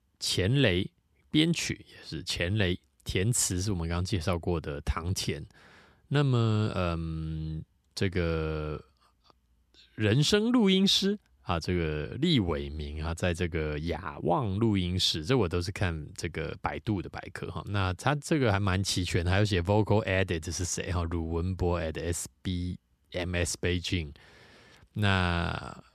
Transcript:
钱、呃、雷编曲也是钱雷。填词是我们刚刚介绍过的唐恬，那么，嗯，这个人生录音师啊，这个厉伟明啊，在这个亚望录音室，这個、我都是看这个百度的百科哈、啊。那他这个还蛮齐全，还有写 vocal edit 是谁哈？鲁、啊、文博 a d S B M S Beijing。那